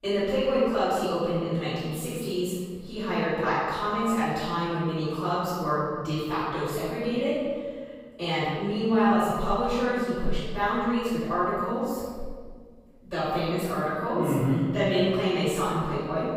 In the Playboy clubs he opened in the 1960s, he hired black comics at a time when many clubs were de facto segregated. And meanwhile, as a publisher, he pushed boundaries with articles, the famous articles mm-hmm. that men claim they sought in Playboy,